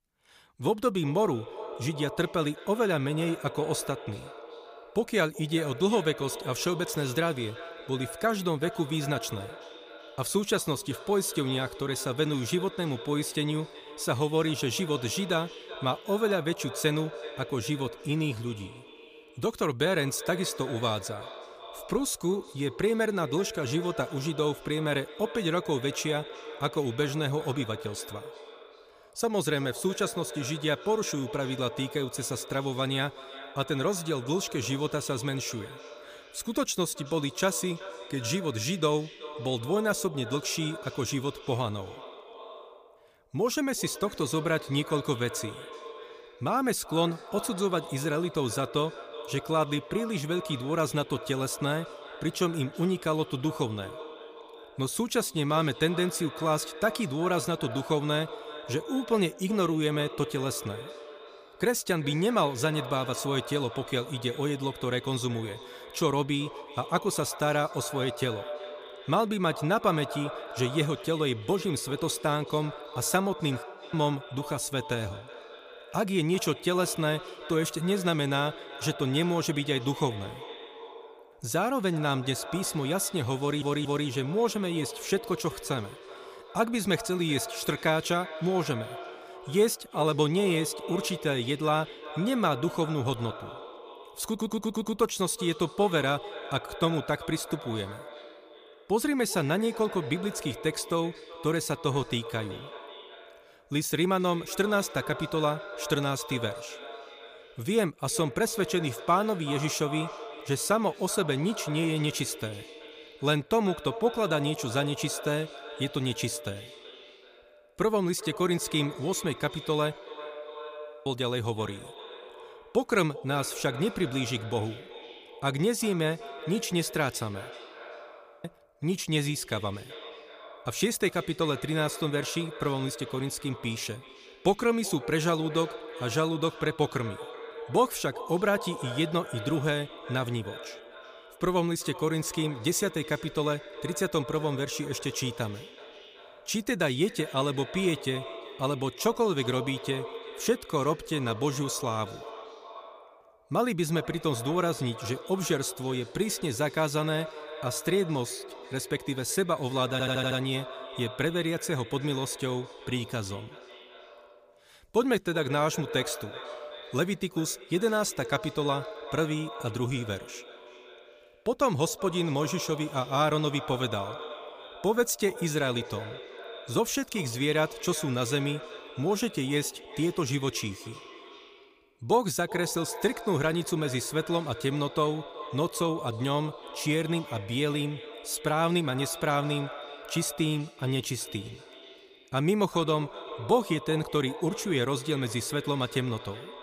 V období Moru židia trpeli oveľa menej ako ostatní. Pokiaľ ide o dlhovekosť a všeobecné zdravie, boli v každom veku význačné. A v súčasnosti v poisťovniach, ktoré sa venujú životnému poisteniu, sa hovorí, že život žida má oveľa väčšiu cenu ako život iných ľudí. Doktor Berens takisto uvádza, v Prusku je priemerná dĺžka života u Židov v priemere o 5 rokov väčšia ako u bežného obyvateľstva. Samozrejme, v súčasnosti Židia porušujú pravidla týkajúce sa stravovania a ten rozdiel v dĺžke života sa zmenšuje. V skutočnosti boli časy, keď život Židov bol dvojnásobne dlhší ako život pohanov. Môžeme si z tohto zobrať niekoľko vecí. Máme sklon odsudzovať Izraelitov za to, že kládli príliš veľký dôraz na to telesné, pričom im unikalo to duchovné. No súčasne máme tendenciu klásť taký dôraz na to duchovné, že úplne ignorujeme to telesné. Kresťan by nemal zanedbávať svoje telo, pokiaľ ide o jedlo, ktoré konzumuje, čo robí a ako sa stará o svoje telo. Mal by mať na pamäti, že jeho telo je Božím svetostánkom a samotným chrámom Ducha Svetého. Ak je niečo telesné, to ešte neznamená, že to nemôže byť aj duchovné. Zároveň nám dnes písmo jasne hovorí, že môžeme jesť všetko, čo chceme. Ak by sme chceli jesť štrkáča, môžeme. Jesť alebo nejesť určité jedlá nemá duchovnú hodnotu. V skutočnosti je to povera, ak k tomu tak pristupujeme. Pozrime sa na niekoľko biblických textov, ktoré sa toho týkajú list Rimanom, 14. kapitola, 14. verš. Viem a som presvedčený v pánovi Ježišovi, že samo o sebe nič nie je nečisté. Len tomu, kto poklada niečo za nečisté, je to nečisté. V prvom liste Korinským v 8. kapitole Pavol ďalej hovorí. Pokrm nás však nepriblíži k Bohu. Ak nezieme, nič nestrácame. nič nezískavame. A v 6. kapitole 13. verši v 1. liste Korinským píše Pokrmy sú pre žalúdok a žalúdok pre pokrmy. Boh však obráti i jedno i druhé na vnívoč. V 1. liste Korinským v 10. kapitole 31. verši ešte čítame Či teda jete alebo pijete, alebo čokoľvek robíte, všetko robte na Božiu slávu. Mali by sme pritom zdôrazniť, že obžerstvo je prísne zakázané a striedmosť, respektíve sebaovládanie, je preveriaceho podmilosťou príkazom. Poďme teda k nášmu textu. Levitikus 11. kapitola 1. a 2. verš. Potom hospodin Mojžišovi a Áronovi povedal, povedzte Izraelitom, zo všetkých zvierat, čo sú na zemi, môžete jesť tieto živočíchy, Boh zakresil striktnú hranicu medzi svetlom a temnotou, nocou a dňom, čiernym a bielým, správnym a nesprávnym, čistým a nečistým. A mimochodom, Boh je ten, ktorý určuje rozdiel medzi svetlom a temnotou.